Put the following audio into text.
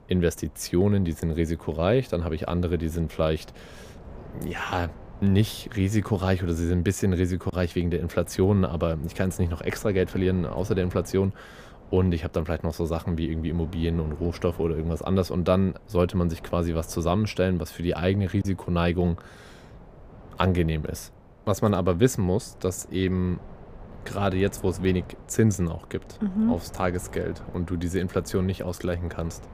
Investitionen, die sind risikoreich. Dann habe ich andere, die sind vielleicht ja, nicht risikoreich oder sie sind ein bisschen risikoreich wegen der Inflation, aber ich kann jetzt nicht noch extra Geld verlieren außer der Inflation und ich habe dann vielleicht noch so Sachen wie irgendwie Immobilien und Rohstoffe oder irgendwas anderes und dann sollte man sich quasi was zusammenstellen, was für die eigene Risikoneigung angenehm ist. Was man aber wissen muss, dass eben gerade jetzt, wo es wenig Zinsen auch gibt mhm. aufs Tagesgeld und du diese Inflation nicht ausgleichen kannst,